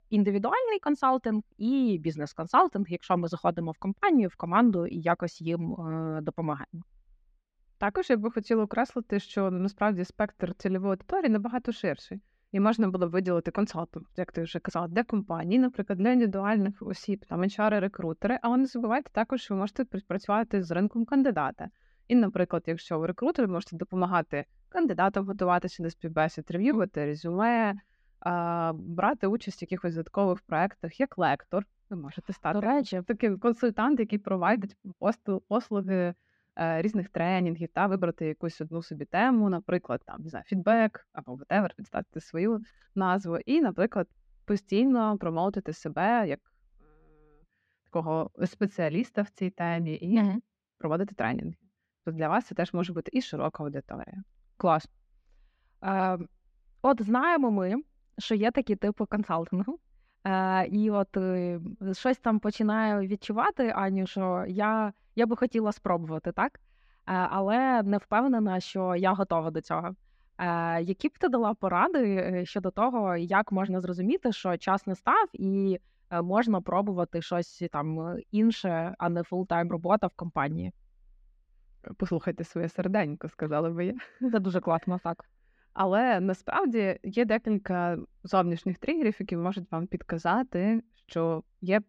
індивідуальний консалтинг і бізнес консалтинг. Якщо ми заходимо в компанію, в команду і якось їм допомагаємо. Також я би хотіла окреслити, що насправді спектр цільової аудиторії набагато ширший і можна було б виділити консалтинг, як ти вже казала, для компаній, наприклад, для індивідуальних осіб, там інчари рекрутери. Але не забувайте також, що ви можете працювати з ринком кандидата. І, наприклад, якщо ви можете допомагати кандидатам готуватися до рев'ювати резюме брати участь в якихось додаткових проектах, як лектор, ви можете стати до речі, таким консультантом, який провадить послуги Різних тренінгів, та вибрати якусь одну собі тему, наприклад, там, не знаю, фідбек або whatever, підставити свою назву, і, наприклад, постійно промовити себе як такого спеціаліста в цій темі і uh-huh. проводити тренінги. Тобто для вас це теж може бути і широка аудиторія. Класно. Е-м, от знаємо ми, що є такі типи консалтингу. І от щось там починаю відчувати, Аню, що я, я би хотіла спробувати? Так? Але не впевнена, що я готова до цього. Які б ти дала поради щодо того, як можна зрозуміти, що час не став і можна пробувати щось там інше, а не фултайм робота в компанії? Послухайте своє серденько, сказала би. Я. Це дуже класно так. Але насправді є декілька зовнішніх тригерів, які можуть вам підказати, що є